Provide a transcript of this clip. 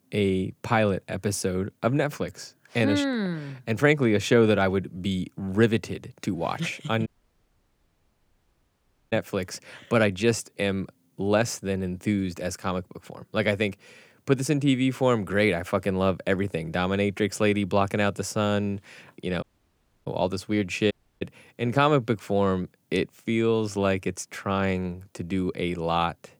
a pilot episode of netflix and hmm. sh- and frankly a show that i would be riveted to watch on netflix but i just am less than enthused as comic book form like i think Put this in TV form, great. I fucking love everything. Dominatrix lady blocking out the sun, you know, all this weird shit. In comic book form, it feels like it's trying to do a lot.